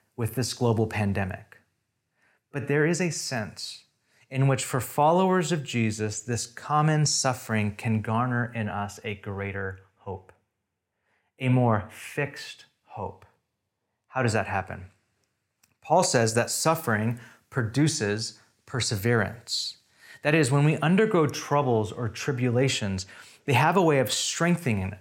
with this global pandemic, but there is a sense in which, for followers of Jesus, this common suffering can garner in us a greater hope, a more fixed hope. How does that happen? Paul says that suffering produces perseverance. That is, when we undergo troubles or tribulations, they have a way of